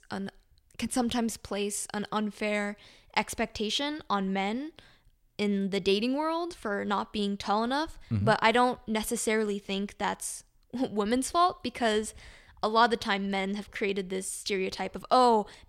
an can sometimes place an unfair expectation on men in the dating world for not being tall enough mm-hmm. but i don't necessarily think that's women's fault, because a lot of the time men have created this stereotype of, oh,